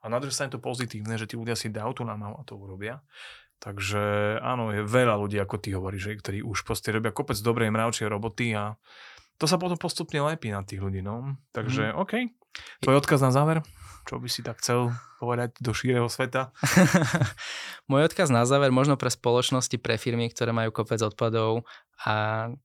A na druhej strane to pozitívne, že ti ľudia si dajú tú námahu a to urobia. Takže áno, je veľa ľudí, ako ty hovoríš, ktorí už proste robia kopec dobrej mravčej roboty a to sa potom postupne lepí na tých ľudí. No? Takže mm. OK, Tvoj odkaz na záver? Čo by si tak chcel povedať do širého sveta? Môj odkaz na záver možno pre spoločnosti, pre firmy, ktoré majú kopec odpadov a